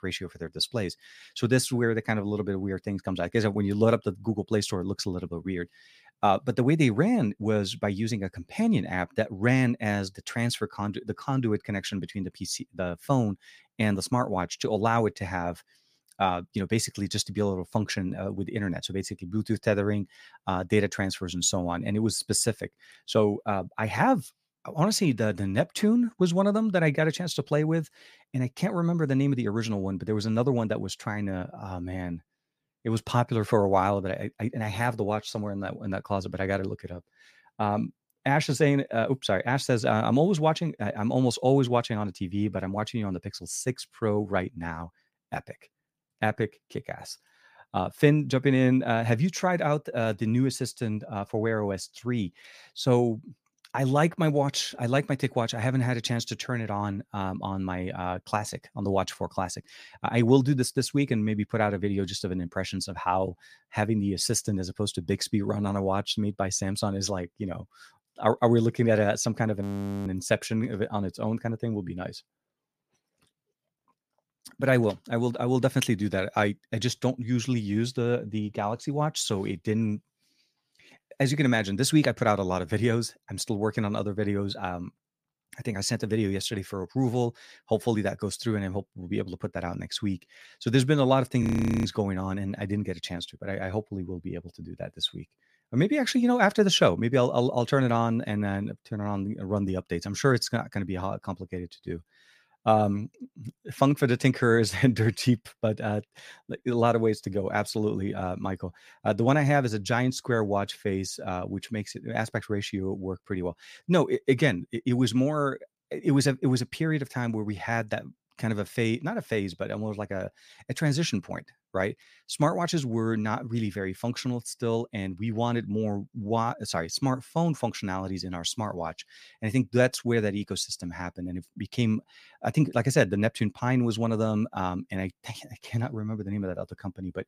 ratio for their displays. So this is where the kind of a little bit of weird things comes. Out. I guess when you load up the Google Play Store, it looks a little bit weird. Uh, but the way they ran was by using a companion app that ran as the transfer conduit, the conduit connection between the PC, the phone, and the smartwatch to allow it to have. Uh, you know, basically just to be able to function uh, with the internet. So basically, Bluetooth tethering, uh, data transfers, and so on. And it was specific. So uh, I have honestly the, the Neptune was one of them that I got a chance to play with, and I can't remember the name of the original one. But there was another one that was trying to uh, man. It was popular for a while, but I, I and I have the watch somewhere in that in that closet. But I got to look it up. Um, Ash is saying, uh, oops, sorry. Ash says uh, I'm always watching. I'm almost always watching on a TV, but I'm watching you know, on the Pixel Six Pro right now. Epic. Epic kick ass. Uh, Finn jumping in. Uh, have you tried out uh, the new Assistant uh, for Wear OS 3? So I like my watch. I like my tick watch. I haven't had a chance to turn it on um, on my uh, classic, on the Watch for classic. I will do this this week and maybe put out a video just of an impressions of how having the Assistant as opposed to Bixby run on a watch made by Samsung is like, you know, are, are we looking at a, some kind of an inception of it on its own kind of thing? Will be nice. But I will, I will, I will definitely do that. I I just don't usually use the the Galaxy Watch, so it didn't. As you can imagine, this week I put out a lot of videos. I'm still working on other videos. Um, I think I sent a video yesterday for approval. Hopefully that goes through, and I hope we'll be able to put that out next week. So there's been a lot of things going on, and I didn't get a chance to. But I, I hopefully will be able to do that this week, or maybe actually, you know, after the show, maybe I'll I'll, I'll turn it on and then turn it on and run the updates. I'm sure it's not going to be complicated to do. Um, funk for the tinkerers and dirt cheap but uh, a lot of ways to go absolutely uh, michael uh, the one i have is a giant square watch phase uh, which makes it aspect ratio work pretty well no it, again it, it was more it was a it was a period of time where we had that kind of a phase not a phase but almost like a, a transition point Right, smartwatches were not really very functional still, and we wanted more. Wa- sorry, smartphone functionalities in our smartwatch, and I think that's where that ecosystem happened, and it became. I think, like I said, the Neptune Pine was one of them, um, and I, I cannot remember the name of that other company, but